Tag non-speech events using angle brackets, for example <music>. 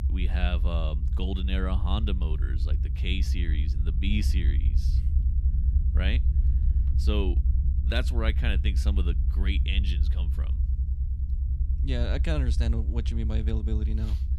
We have um, golden era Honda motors, like the K series and the B series, <laughs> right? So that's where I kind of think some of the great engines come from. Yeah, I can understand what you mean by availability now.